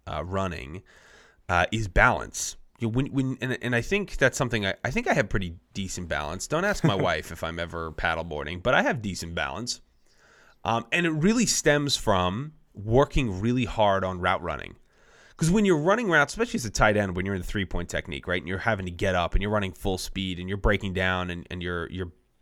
uh, running uh, is balance. You know, when, when, and, and I think that's something I, I think I have pretty decent balance. Don't ask my wife if I'm ever paddle boarding, but I have decent balance. Um, and it really stems from working really hard on route running. Because when you're running routes, especially as a tight end, when you're in the three point technique, right? And you're having to get up and you're running full speed and you're breaking down and, and you're